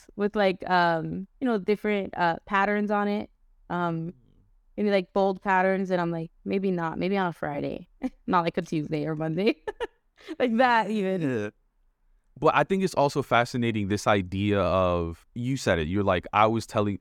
with like um, you know, different uh patterns on it? Um Maybe like bold patterns. And I'm like, maybe not, maybe on a Friday, not like a Tuesday or Monday, like that, even. But I think it's also fascinating this idea of, you said it, you're like, I was telling,